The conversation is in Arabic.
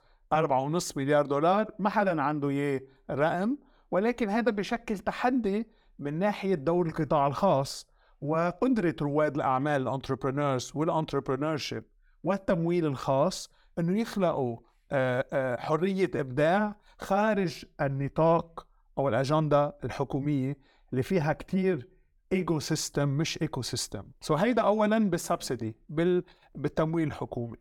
4.5 مليار دولار ما حدا عنده اياه رقم ولكن هذا بشكل تحدي من ناحيه دور القطاع الخاص وقدره رواد الاعمال الانتربرونورز والانتربرونورشيب والتمويل الخاص انه يخلقوا حريه ابداع خارج النطاق او الاجنده الحكوميه اللي فيها كتير ايكو سيستم مش ايكو سيستم، سو so, هيدا اولا بالسبسدي بالتمويل الحكومي.